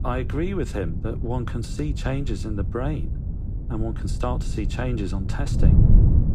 I agree with him that one can see changes in the brain and one can start to see changes on testing.